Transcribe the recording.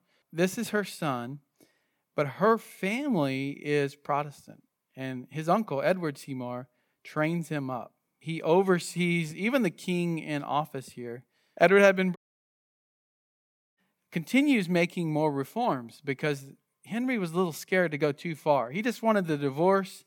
This is her son, but her family is Protestant. And his uncle, Edward Seymour, trains him up. He oversees even the king in office here. Edward had been brought continues making more reforms because henry was a little scared to go too far he just wanted the divorce